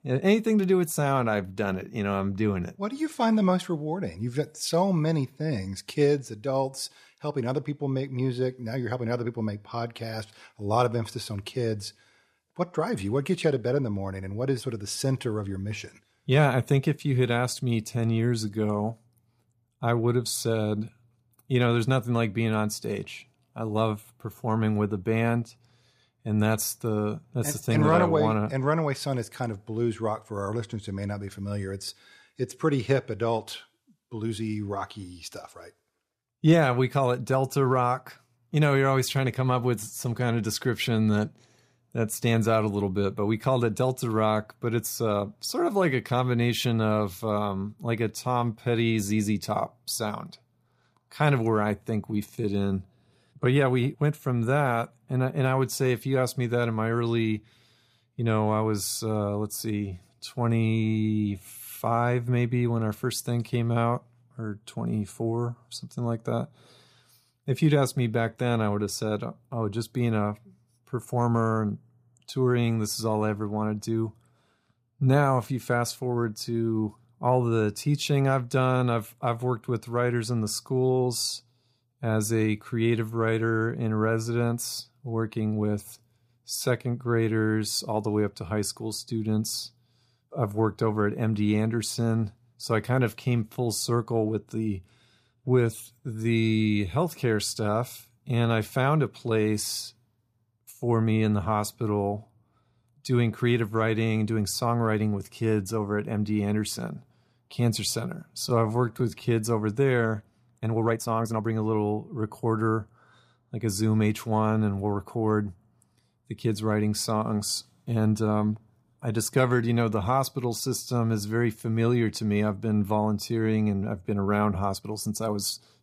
it anything to do with sound, I've done it. you know I'm doing it. What do you find the most rewarding? You've got so many things, kids, adults helping other people make music, now you're helping other people make podcasts, a lot of emphasis on kids. What drives you? What gets you out of bed in the morning, and what is sort of the center of your mission? Yeah, I think if you had asked me ten years ago, I would have said, you know there's nothing like being on stage." I love performing with a band, and that's the that's the and, thing and that Runaway, I want to. And Runaway Sun is kind of blues rock for our listeners who may not be familiar. It's it's pretty hip adult, bluesy, rocky stuff, right? Yeah, we call it Delta Rock. You know, you're always trying to come up with some kind of description that that stands out a little bit. But we called it Delta Rock, but it's uh, sort of like a combination of um, like a Tom Petty, ZZ Top sound, kind of where I think we fit in. But yeah, we went from that, and I, and I would say if you asked me that in my early, you know, I was uh, let's see, twenty five maybe when our first thing came out, or twenty four, something like that. If you'd asked me back then, I would have said, oh, just being a performer and touring, this is all I ever want to do. Now, if you fast forward to all the teaching I've done, I've I've worked with writers in the schools as a creative writer in residence working with second graders all the way up to high school students i've worked over at md anderson so i kind of came full circle with the with the healthcare stuff and i found a place for me in the hospital doing creative writing doing songwriting with kids over at md anderson cancer center so i've worked with kids over there and we'll write songs, and I'll bring a little recorder, like a Zoom H1, and we'll record the kids writing songs. And um, I discovered, you know, the hospital system is very familiar to me. I've been volunteering, and I've been around hospitals since I was